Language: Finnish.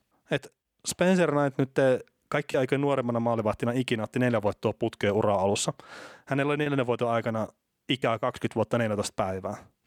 Spencer Knight nyt te- kaikki aika nuoremmana maalivahtina ikinä otti neljä voittoa putkeen uraa alussa. Hänellä oli neljännen voiton aikana ikää 20 vuotta 14 päivää.